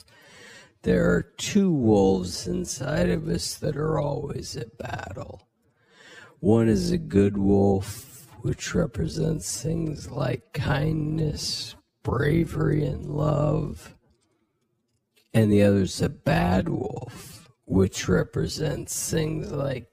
there are two wolves inside of us that are always at battle. One is a good wolf, which represents things like kindness, bravery, and love. And the other is a bad wolf, which represents things